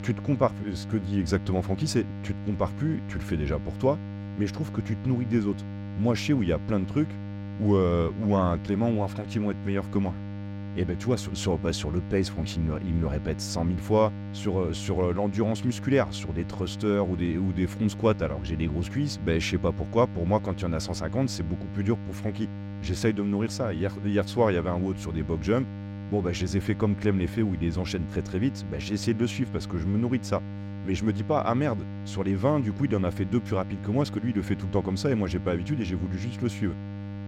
tu te compares plus. Ce que dit exactement Francky, c'est tu te compares plus, tu le fais déjà pour toi, mais je trouve que tu te nourris des autres. Moi, je sais où il y a plein de trucs où, euh, où un Clément ou un Francky vont être meilleurs que moi. Et ben, tu vois, sur, sur, sur le pace, Francky il me, il me le répète cent mille fois. Sur, sur l'endurance musculaire, sur des thrusters ou des, ou des fronts squats, alors que j'ai des grosses cuisses, ben, je ne sais pas pourquoi. Pour moi, quand il y en a 150, c'est beaucoup plus dur pour Francky. J'essaye de me nourrir ça. Hier, hier soir, il y avait un vote sur des box jumps. Bon, ben, je les ai fait comme Clem les fait, où il les enchaîne très très vite. Ben, j'ai essayé de le suivre parce que je me nourris de ça. Mais je ne me dis pas, ah merde, sur les 20, du coup, il en a fait deux plus rapides que moi, est-ce que lui, il le fait tout le temps comme ça, et moi, je n'ai pas l'habitude et j'ai voulu juste le suivre.